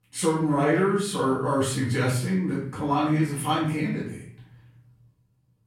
Certain writers are, are suggesting that Kalani is a fine candidate. Uh,